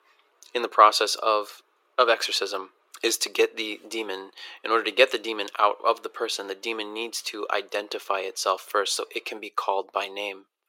in the process of, of exorcism is to get the demon in order to get the demon out of the person the demon needs to identify itself first so it can be called by name